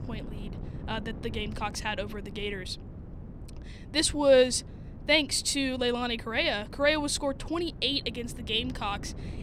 lead uh, that the Gamecocks had over the Gators. This was. Thanks to Leilani Correa, Correa was scored 28 against the Gamecocks,